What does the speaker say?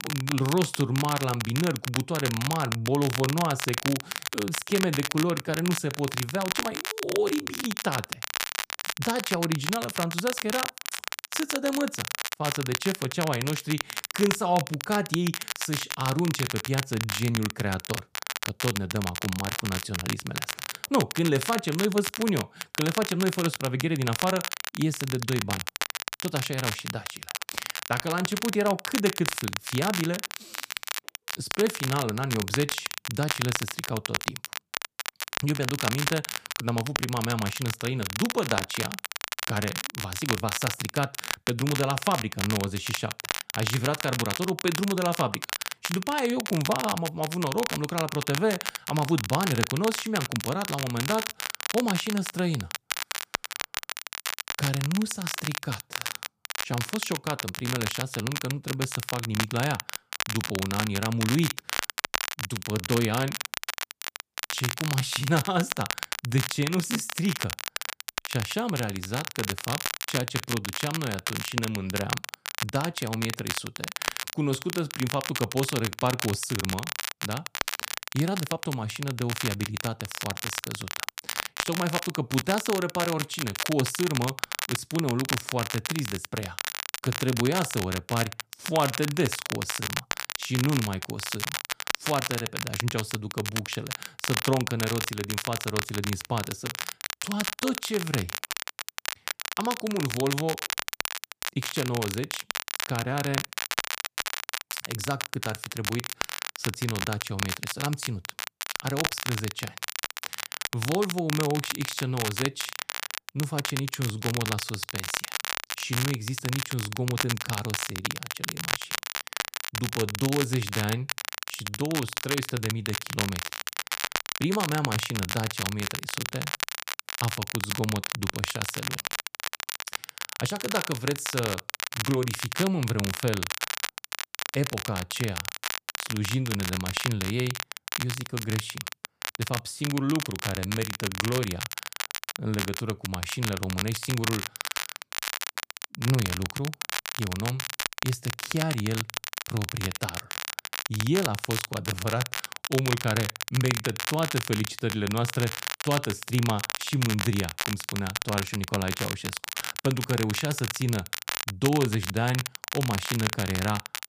rosturi mari, la ambinări, cu butoare mari, bolovonoase, cu scheme de culori care nu se potriveau, ce mai oribilitate. Dacia originală franțuzească era țâță de măță față de ce făceau ai noștri când s-au apucat ei să-și arunce pe piață geniul creator. Că tot ne dăm acum mari cu naționalismele astea. Nu, când le facem noi, vă spun eu, când le facem noi fără supraveghere din afară, este de doi bani. Tot așa erau și dacile. Dacă la început erau cât de cât fiabile, spre final, în anii 80, dacile se stricau tot timpul. Eu mi duc aminte, când am avut prima mea mașină străină după Dacia, care, vă asigur, s-a stricat pe drumul de la fabrică în 97. A jivrat carburatorul pe drumul de la fabrică. Și după aia eu cumva am, avut noroc, am lucrat la ProTV, am avut bani, recunosc și mi-am cumpărat la un moment dat o mașină străină care nu s-a stricat și am fost șocat în primele șase luni că nu trebuie să fac nimic la ea. După un an era muluit. După doi ani... ce cu mașina asta? De ce nu se strică? Și așa am realizat că, de fapt, ceea ce produceam noi atunci și ne mândream, Dacia 1300, cunoscută prin faptul că poți să o repari cu o sârmă, da? Era, de fapt, o mașină de o fiabilitate foarte scăzută. Și tocmai faptul că putea să o repare oricine cu o sârmă, îți spune un lucru foarte trist despre ea, că trebuia să o repari foarte des cu o sârmă și nu numai cu o sârmă. Foarte repede ajungeau să ducă bucșele, să troncă roțile din față, roțile din spate, să... Tot, tot, ce vrei. Am acum un Volvo XC90 care are exact cât ar fi trebuit să țină o Dacia să L-am ținut. Are 18 ani. Volvo-ul meu XC90 nu face niciun zgomot la suspensie și nu există niciun zgomot în caroseria a acelei mașini. După 20 de ani și 200 300 de mii de kilometri. Prima mea mașină, Dacia 1300, a făcut zgomot după șase luni. Așa că dacă vreți să glorificăm în vreun fel epoca aceea slujindu-ne de mașinile ei, eu zic că greșim. De fapt, singurul lucru care merită gloria în legătură cu mașinile românești, singurul nu e lucru, e un om, este chiar el proprietarul. El a fost cu adevărat omul care merită toate felicitările noastre, toată strima și mândria, cum spunea toarășul Nicolae Ceaușescu, pentru că reușea să țină 20 de ani o mașină care era